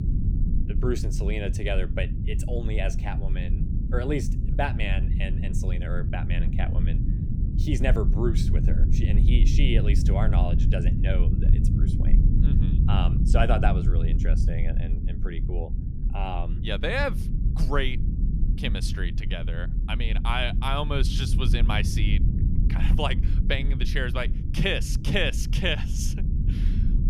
Bruce and Selena together, but it's only as Catwoman. Or at least Batman and and Selina, or Batman and Catwoman. He's never Bruce with her. She and he, she at least to our knowledge doesn't know that it's Bruce Wayne. Mm-hmm. Um, so I thought that was really interesting and and, and pretty cool. Um, yeah, they have great chemistry together. I mean, I, I almost just was in my seat, kind of like banging the chairs like kiss, kiss, kiss. Uh,